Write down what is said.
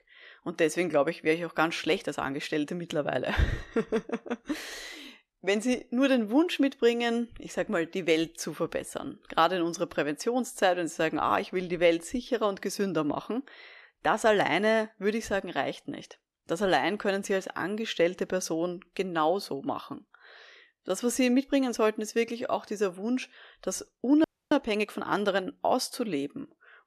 Und deswegen glaube ich, wäre ich auch ganz schlecht als Angestellte mittlerweile. wenn Sie nur den Wunsch mitbringen, ich sage mal, die Welt zu verbessern, gerade in unserer Präventionszeit, wenn Sie sagen, ah, ich will die Welt sicherer und gesünder machen, das alleine würde ich sagen reicht nicht. Das allein können Sie als Angestellte Person genauso machen. Das, was Sie mitbringen sollten, ist wirklich auch dieser Wunsch, das unabhängig von anderen auszuleben.